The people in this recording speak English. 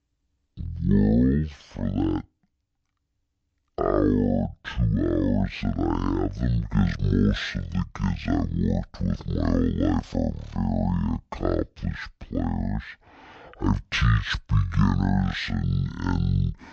world for that, Hour or two hours that I have them, because most of the kids I've worked with my whole life are very accomplished players I've teach beginners and and